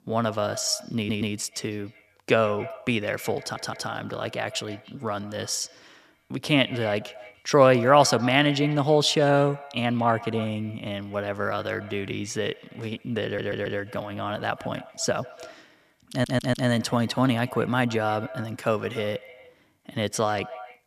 one of us needs to go be there full time to like actually run this. We can't like Troy, you're also managing the whole show and marketing and whatever other duties that we that are going on at that point. So and then 2020 I quit my job and then COVID hit and it's like